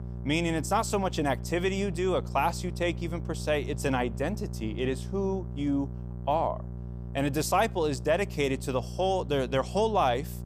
meaning it's not so much an activity you do a class you take even per se it's an identity it is who you are and a disciple is dedicated to the whole their, their whole life